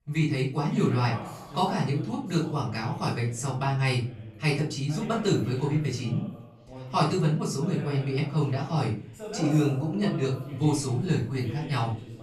vì thấy quá nhiều loại, có cả những thuốc được quảng cáo khỏi bệnh sau 3 ngày hay thậm chí giúp bất tử với COVID-19. Hỏi tư vấn một số người quen bị F0 đã khỏi, chị Hương cũng nhận được vô số lời khuyên khác nhau.